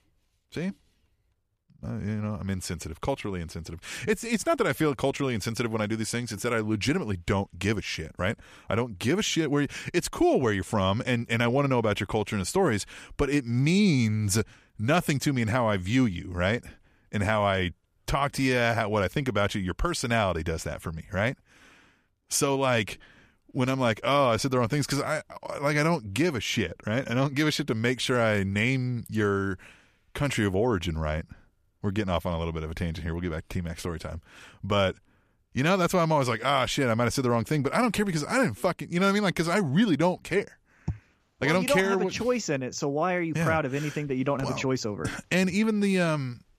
See? Uh, you know, I'm insensitive, culturally insensitive. It's it's not that I feel culturally insensitive when I do these things, it's that I legitimately don't give a shit, right? I don't give a shit where you, it's cool where you're from and, and I want to know about your culture and the stories, but it means nothing to me in how I view you, right? And how I talk to you, how what I think about you. Your personality does that for me, right? so like when i'm like oh i said the wrong things because i like i don't give a shit right i don't give a shit to make sure i name your country of origin right we're getting off on a little bit of a tangent here we'll get back to t-mac story time but you know that's why i'm always like oh shit i might have said the wrong thing but i don't care because i didn't fucking you know what i mean like because i really don't care like well, i don't, you don't care have what... a choice in it so why are you yeah. proud of anything that you don't well, have a choice over and even the um